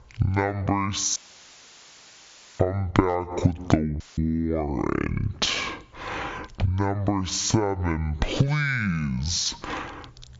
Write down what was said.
Number come back with the warrant. Number 7, please